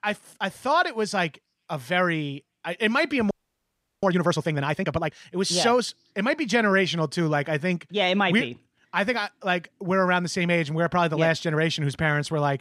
I, I I thought it was like a very. I, it might be a more universal thing than I think of, but like it was yeah. so. It might be generational too. Like, I think. Yeah, it might we, be. I think I, like we're around the same age, and we're probably the yeah. last generation whose parents were